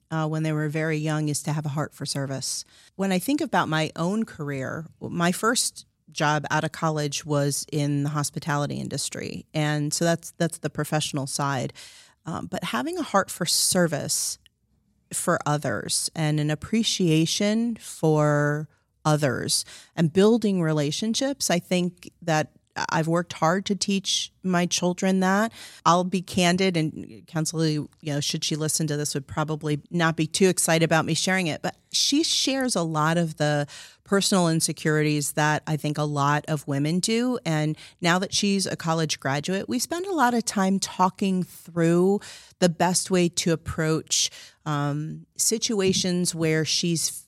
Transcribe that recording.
uh, when they were very young is to have a heart for service. When I think about my own career, my first job out of college was in the hospitality industry and so that's that's the professional side um, but having a heart for service for others and an appreciation for others and building relationships i think that i've worked hard to teach my children that i'll be candid and counselor you know should she listen to this would probably not be too excited about me sharing it but she shares a lot of the personal insecurities that i think a lot of women do and now that she's a college graduate we spend a lot of time talking through the best way to approach um, situations where she's